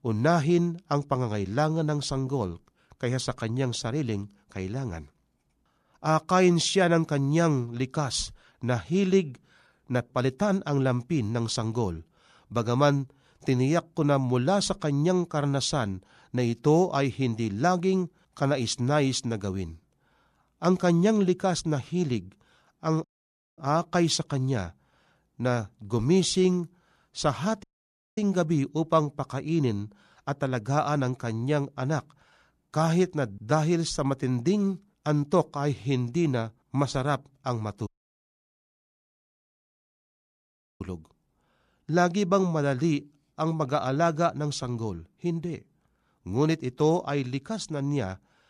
unahin ang pangangailangan ng sanggol kaya sa kanyang sariling kailangan. Akain siya ng kanyang likas na hilig na palitan ang lampin ng sanggol, bagaman Tiniyak ko na mula sa kanyang karnasan na ito ay hindi laging kanais-nais na gawin. Ang kanyang likas na hilig ang akay sa kanya na gumising sa hating gabi upang pakainin at talagaan ang kanyang anak kahit na dahil sa matinding antok ay hindi na masarap ang matulog. Lagi bang malali ang magaalaga ng sanggol? Hindi. Ngunit ito ay likas na niya